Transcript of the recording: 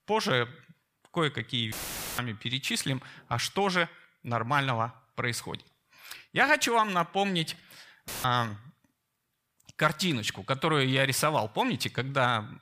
позже кое-какие вещи вами перечислим, а что же нормального происходит. Я хочу вам напомнить картиночку, которую я рисовал. Помните, когда